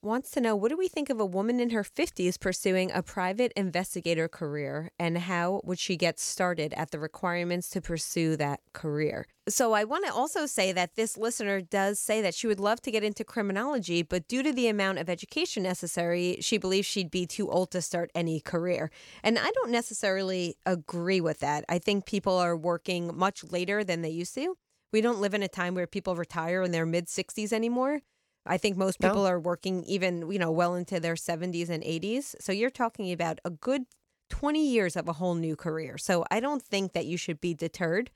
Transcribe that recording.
wants to know what do we think of a woman in her 50s pursuing a private investigator career and how would she get started at the requirements to pursue that career? So, I want to also say that this listener does say that she would love to get into criminology, but due to the amount of education necessary, she believes she'd be too old to start any career. And I don't necessarily agree with that. I think people are working much later than they used to. We don't live in a time where people retire in their mid 60s anymore. I think most people no. are working even, you know, well into their 70s and 80s. So you're talking about a good 20 years of a whole new career. So I don't think that you should be deterred